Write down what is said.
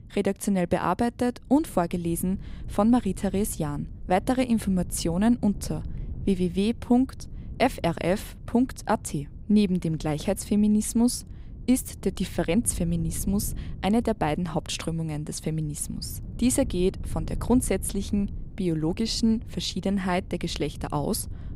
Redaktionell bearbeitet und vorgelesen von Marie-Therese Jahn. Weitere Informationen unter www.frf.at. Neben dem Gleichheitsfeminismus ist der Differenzfeminismus eine der beiden Hauptströmungen des Feminismus. Dieser geht von der grundsätzlichen biologischen Verschiedenheit der Geschlechter aus,